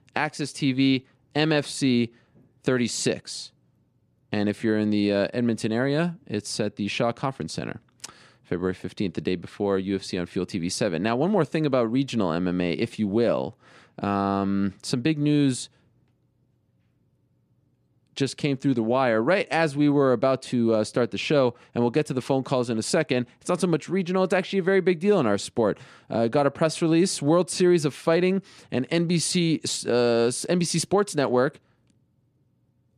Axis TV, MFC 36. And if you're in the uh, Edmonton area, it's at the Shaw Conference Center, February fifteenth, the day before UFC on Fuel TV seven. Now, one more thing about regional MMA, if you will, um, some big news just came through the wire right as we were about to uh, start the show, and we'll get to the phone calls in a second. It's not so much regional; it's actually a very big deal in our sport. Uh, got a press release: World Series of Fighting and NBC, uh, NBC Sports Network.